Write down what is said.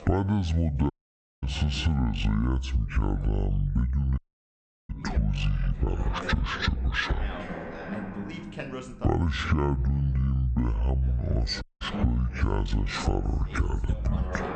بعد از مدت احساس رضایت میکردم بدون اینکه توضیحی براش داشته باشم برش گردوندیم به همون آسایشگاهی که ازش فرار کرده بود